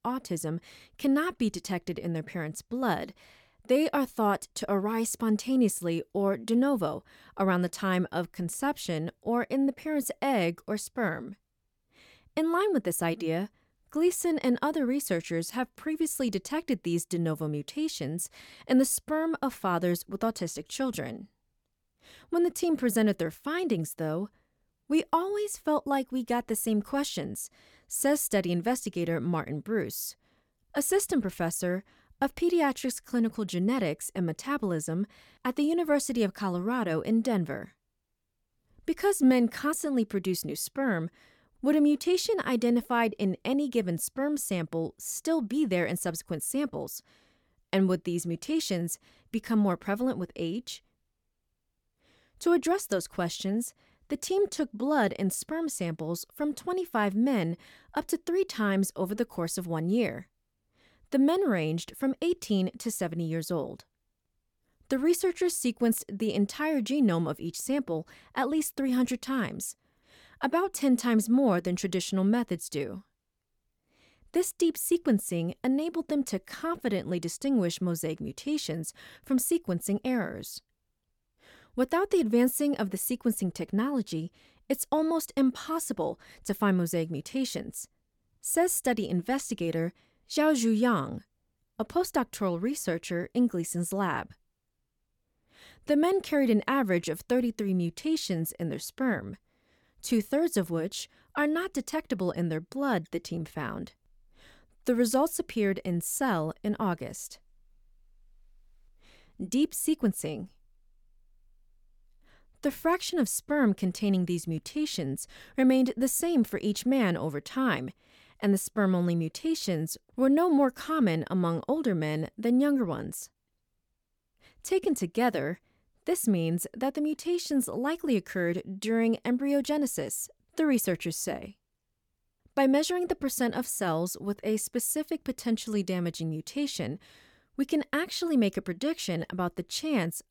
autism cannot be detected in their parents' blood, they are thought to arise spontaneously or de novo around the time of conception or in the parent's egg or sperm. In line with this idea, Gleason and other researchers have previously detected these de novo mutations in the sperm of fathers with autistic children. When the team presented their findings, though, we always felt like we got the same questions, says study investigator Martin Bruce, assistant professor of pediatrics, clinical genetics, and metabolism at the University of Colorado in Denver. Because men constantly produce new sperm, would a mutation identified in any given sperm sample still be there in subsequent samples? And would these mutations become more prevalent with age? To address those questions, the team took blood and sperm samples from 25 men up to three times over the course of one year. The men ranged from 18 to 70 years old. The researchers sequenced the entire genome of each sample at least 300 times, about 10 times more than traditional methods do. This deep sequencing enabled them to confidently distinguish mosaic mutations from sequencing errors without the advancing of the sequencing technology it's almost impossible to find mosaic mutations says study investigator xiaoju yang a postdoctoral researcher in gleason's lab the men carried an average of 33 mutations in their sperm two-thirds of which are not detectable in their blood the team found the results appeared in cell in august deep sequencing the fraction of sperm containing these mutations remained the same for each man over time, and the sperm only mutations were no more common among older men than younger ones. Taken together, this means that the mutations likely occurred during embryogenesis, the researchers say. By measuring the percent of cells with a specific potentially damaging mutation, we can actually make a prediction about the chance